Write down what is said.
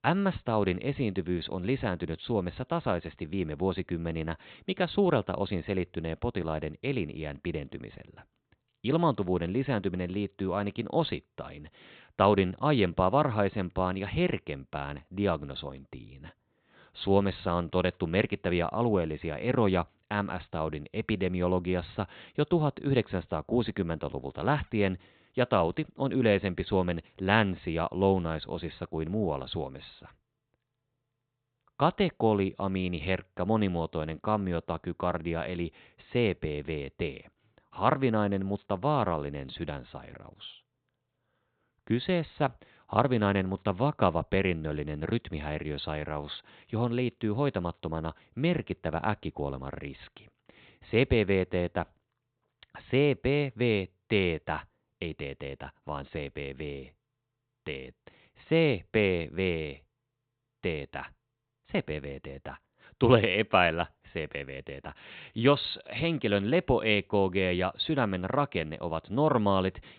MS-taudin esiintyvyys on lisääntynyt Suomessa tasaisesti viime vuosikymmeninä, mikä suurelta osin selittynee potilaiden eliniän pidentymisellä. Ilmaantuvuuden lisääntyminen liittyy ainakin osittain taudin aiempaa varhaisempaan ja herkempään diagnosointiin. Suomessa on todettu merkittäviä alueellisia eroja MS-taudin epidemiologiassa jo 1960-luvulta lähtien, ja tauti on yleisempi Suomen länsi- ja lounaisosissa kuin muualla Suomessa. Katekoliamiiniherkka monimuotoinen kammiotakykardia eli CPVT. Harvinainen mutta vaarallinen sydänsairaus. Kyseessä harvinainen mutta vakava perinnöllinen rytmihäiriösairaus, johon liittyy hoitamattomana merkittävä äkkikuoleman riski. CPVT:tä CPVT:tä ei teteetä, vaan cpv. CPVTtä. CPVTtä. Tulee epäillä CPVTtä. Jos henkilön lepo-EKG ja sydämen rakenne ovat normaalit